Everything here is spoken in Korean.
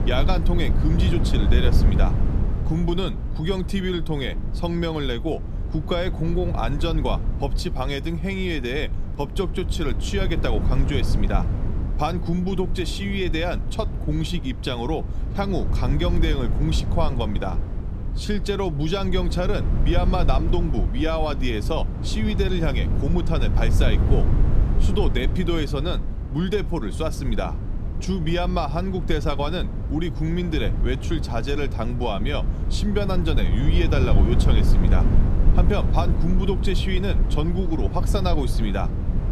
야간 통행 금지 조치를 내렸습니다. 군부는 국영 TV를 통해 성명을 내고 국가의 공공 안전과 법치 방해 등 행위에 대해 법적 조치를 취하겠다고 강조했습니다. 반 군부독재 시위에 대한 첫 공식 입장으로 향후 강경 대응을 공식화한 겁니다. 실제로 무장경찰은 미얀마 남동부 미아와디에서 시위대를 향해 고무탄을 발사했고 수도 네피도에서는 물대포를 쐈습니다. 주 미얀마 한국대사관은 우리 국민들의 외출 자제를 당부하며 신변 안전에 유의해달라고 요청했습니다. 한편 반 군부독재 시위는 전국으로 확산하고 있습니다.